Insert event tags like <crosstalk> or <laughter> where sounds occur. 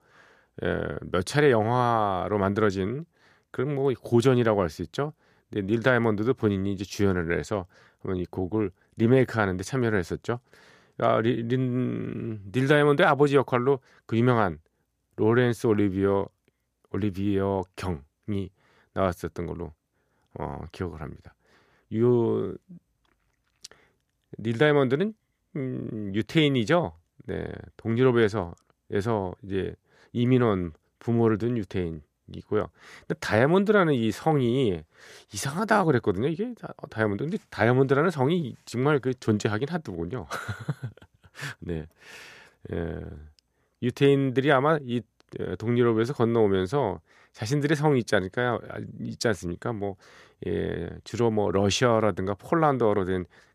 몇 차례 영화로 만들어진 그런 뭐 고전이라고 할수 있죠. 네닐 다이아몬드도 본인이 이제 주연을 해서 이 곡을 리메이크하는데 참여를 했었죠. 아, 닐일 다이아몬드 아버지 역할로 그 유명한 로렌스 올리비어 올리비어 경이 나왔었던 걸로 어, 기억을 합니다. 유닐다이몬드는 음, 유태인이죠 네 동유럽에서에서 이제 이민원 부모를 둔 유태인이고요 근데 다이아몬드라는 이 성이 이상하다고 그랬거든요 이게 다이아몬드인데 다이아몬드라는 성이 정말 그 존재하긴 하더군요 <laughs> 네 에. 유태인들이 아마 이 동유럽에서 건너오면서 자신들의 성이 있지 않까 있지 않습니까 뭐 예, 주로 뭐 러시아라든가 폴란드어로 된